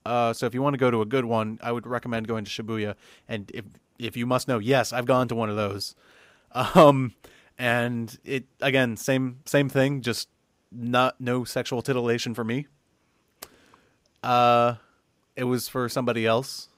so if you want to go to a good one, I would recommend going to Shibuya, and if if you must know yes i've gone to one of those um and it again same same thing just not no sexual titillation for me uh it was for somebody else